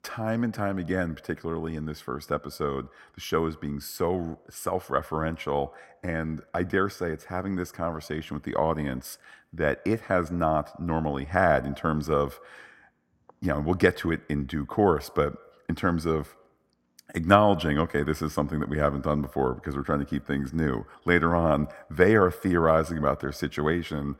Time and time again, particularly in this first episode, the show is being so self referential. And I dare say it's having this conversation with the audience that it has not normally had, in terms of, you know, we'll get to it in due course, but in terms of acknowledging, okay, this is something that we haven't done before because we're trying to keep things new. Later on, they are theorizing about their situation,